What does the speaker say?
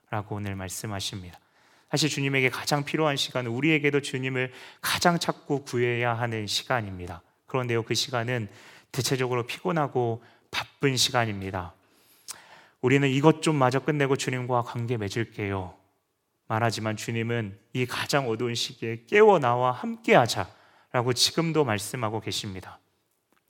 라고 오늘 말씀하십니다. 사실 주님에게 가장 필요한 시간은 우리에게도 주님을 가장 찾고 구해야 하는 시간입니다. 그런데요 그 시간은 대체적으로 피곤하고 바쁜 시간입니다. 우리는 이것 좀 마저 끝내고 주님과 관계 맺을게요. 말하지만 주님은 이 가장 어두운 시기에 깨어나와 함께 하자. 라고 지금도 말씀하고 계십니다.